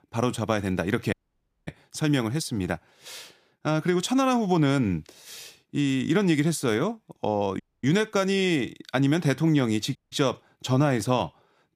바로 잡아야 된다. 이렇게 설명을 했습니다. 아 그리고 천하람 후보는 이 이런 얘기를 했어요. 어 윤핵관이 아니면 대통령이 직접 전화해서